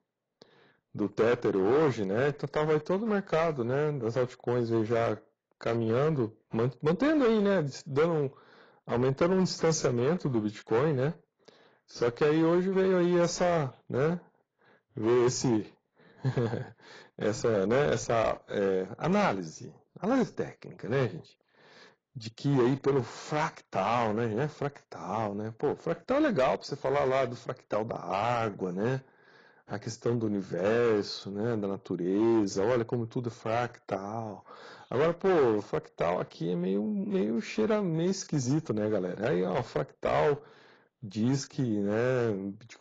do Tether hoje, né? Então, tava aí todo o mercado né, das altcoins aí já caminhando, mantendo aí, né? Dando um, Aumentando um distanciamento do Bitcoin, né? Só que aí hoje veio aí essa, né? Veio esse... essa, né? Essa é, análise. Análise técnica, né, gente? De que aí pelo fractal, né, fractal, né, pô, fractal é legal para você falar lá do fractal da água, né, a questão do universo, né, da natureza, olha como tudo é fractal. Agora, pô, fractal aqui é meio, meio, cheira meio esquisito, né, galera. Aí, o fractal diz que, né,